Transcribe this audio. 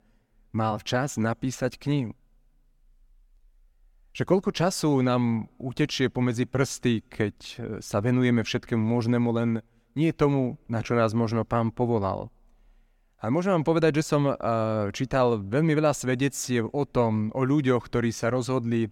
mal čas napísať knihu. Že koľko času nám utečie pomedzi prsty, keď sa venujeme všetkému možnému, len nie tomu, na čo nás možno pán povolal. A môžem vám povedať, že som uh, čítal veľmi veľa svedectiev o tom, o ľuďoch, ktorí sa rozhodli